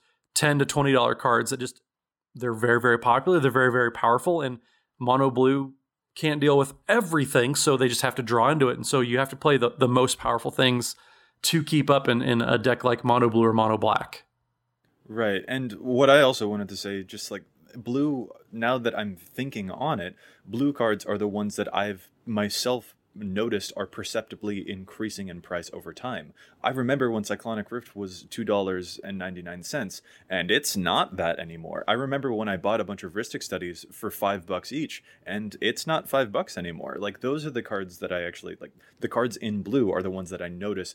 ten to twenty dollar cards that just they're very, very popular. They're very, very powerful, and mono blue can't deal with everything, so they just have to draw into it. And so you have to play the, the most powerful things to keep up in, in a deck like mono blue or mono black. Right. And what I also wanted to say, just like Blue, now that I'm thinking on it, blue cards are the ones that I've myself noticed are perceptibly increasing in price over time. I remember when Cyclonic Rift was $2.99, and it's not that anymore. I remember when I bought a bunch of Ristic Studies for five bucks each, and it's not five bucks anymore. Like, those are the cards that I actually like. The cards in blue are the ones that I notice